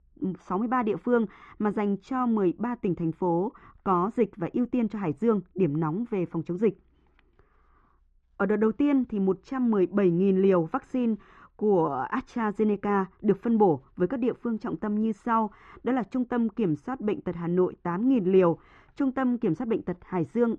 63 địa phương mà dành cho 13 tỉnh thành phố có dịch và ưu tiên cho Hải Dương điểm nóng về phòng chống dịch. Ở đợt đầu tiên thì 117.000 liều vaccine của AstraZeneca được phân bổ với các địa phương trọng tâm như sau. Đó là Trung tâm Kiểm soát Bệnh tật Hà Nội 8.000 liều, Trung tâm Kiểm soát Bệnh tật Hải Dương